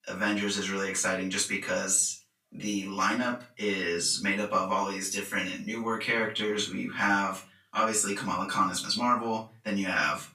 Avengers is really exciting just because the lineup is made up of all these different and newer characters. We have, obviously, Kamala Khan as Ms. Marvel, then you have